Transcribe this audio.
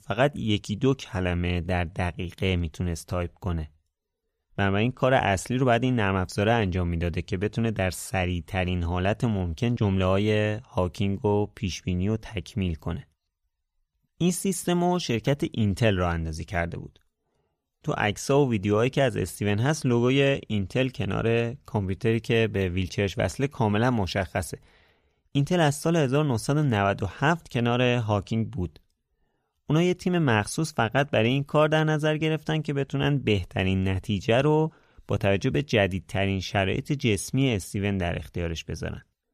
فقط یکی دو کلمه در دقیقه میتونست تایپ کنه و این کار اصلی رو بعد این نرم افزاره انجام میداده که بتونه در سریعترین حالت ممکن جمله های هاکینگ و پیشبینی و تکمیل کنه. این سیستم رو شرکت اینتل را اندازی کرده بود. تو ها و ویدیوهایی که از استیون هست لوگوی اینتل کنار کامپیوتری که به ویلچرش وصله کاملا مشخصه. اینتل از سال 1997 کنار هاکینگ بود اونا یه تیم مخصوص فقط برای این کار در نظر گرفتن که بتونن بهترین نتیجه رو با توجه به جدیدترین شرایط جسمی استیون در اختیارش بذارن.